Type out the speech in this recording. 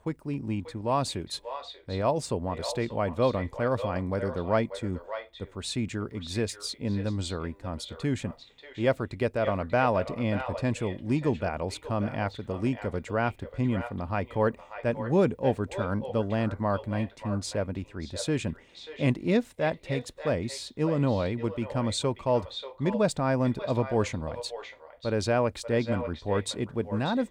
lead to lawsuits. They also want a statewide vote on clarifying whether the right to the procedure exists in the Missouri Constitution. The effort to get that on a ballot and potential legal battles come after the leak of a draft opinion from the High Court that would overturn the landmark 1973 decision. And if that takes place, Illinois would become a so called Midwest Island of abortion rights. But as Alex Dagman reports, it would not